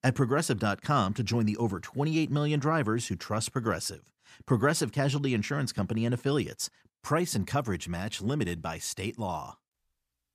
at progressive.com to join the over 28 million drivers who trust Progressive. Progressive Casualty Insurance Company and affiliates. Price and coverage match limited by state law.